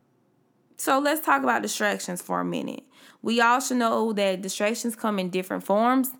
so let's talk about distractions for a minute. We all should know that distractions come in different forms,